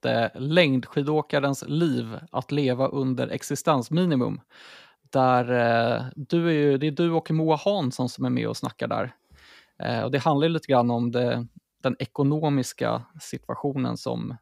Längdskidåkarens liv, att leva under existensminimum. Där uh, du är ju, Det är du och Moa Hansson som är med och snackar där. Uh, och det handlar ju lite grann om det, den ekonomiska situationen som